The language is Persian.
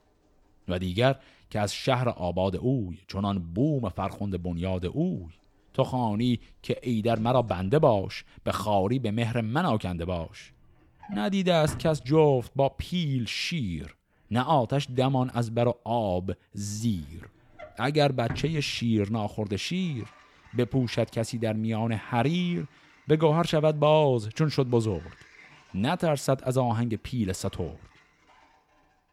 و دیگر که از شهر آباد اوی چنان بوم فرخوند بنیاد اوی تو خانی که ای در مرا بنده باش به خاری به مهر من آکنده باش ندیده از کس جفت با پیل شیر نه آتش دمان از بر و آب زیر اگر بچه شیر ناخرد شیر بپوشد کسی در میان حریر به گوهر شود باز چون شد بزرگ نترسد از آهنگ پیل سطرگ